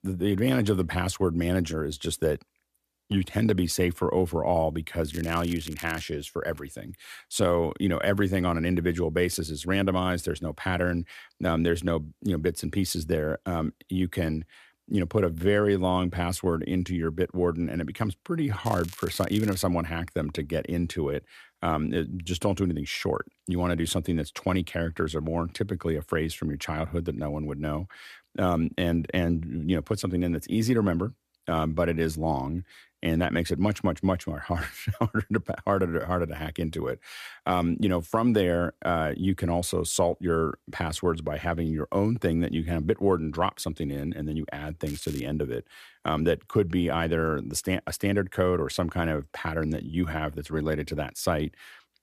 the, the advantage of the password manager is just that you tend to be safer overall because you're now using hashes for everything. So you know everything on an individual basis is randomized. There's no pattern. Um, there's no you know bits and pieces there. Um, you can. You know, put a very long password into your Bitwarden, and it becomes pretty hard for some, even if someone hacked them to get into it. Um, it just don't do anything short. You want to do something that's twenty characters or more. Typically, a phrase from your childhood that no one would know, um, and and you know, put something in that's easy to remember, um, but it is long. And that makes it much, much, much more harder, harder, to, harder, harder to hack into it. Um, you know, from there, uh, you can also salt your passwords by having your own thing that you can kind have of Bitwarden drop something in, and then you add things to the end of it um, that could be either the st- a standard code or some kind of pattern that you have that's related to that site